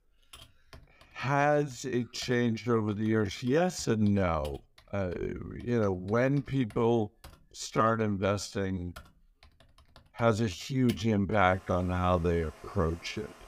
Has it changed over the years? Yes and no. Uh, you know, when people start investing, has a huge impact on how they approach it.